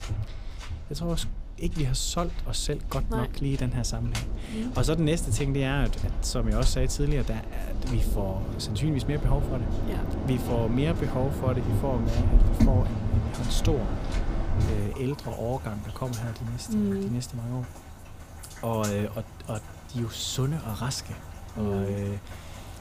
jeg tror også, ikke vi har solgt os selv godt nok Nej. lige i den her sammenhæng. Mm. Og så den næste ting det er at, at som jeg også sagde tidligere, der at vi får sandsynligvis mere behov for det. Yeah. Vi får mere behov for det i form af at vi får en, en vi har en stor øh, ældre overgang der kommer her de næste mm. de næste mange år. Og øh, og og de er jo sunde og raske og mm. øh,